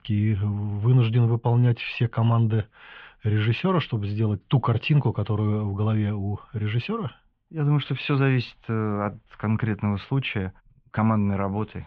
и вынужден выполнять все команды режиссера, чтобы сделать ту картинку, которую в голове у режиссера? Я думаю, что все зависит от конкретного случая, командной работы.